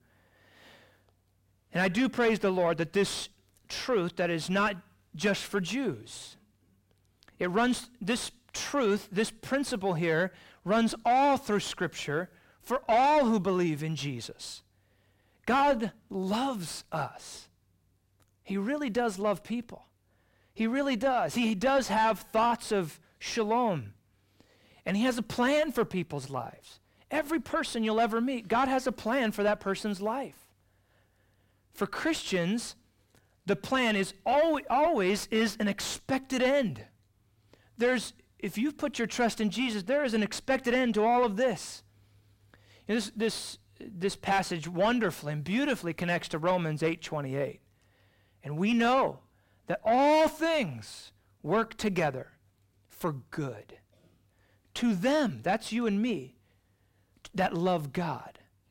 And I do praise the Lord that this truth that is not just for Jews, it runs, this truth, this principle here, runs all through Scripture for all who believe in Jesus. God loves us. He really does love people, He really does. He does have thoughts of shalom. And He has a plan for people's lives. Every person you'll ever meet, God has a plan for that person's life. For Christians, the plan is always, always is an expected end. There's, if you have put your trust in Jesus, there is an expected end to all of this. You know, this, this, this passage wonderfully and beautifully connects to Romans 8.28. And we know that all things work together for good. To them, that's you and me, that love God.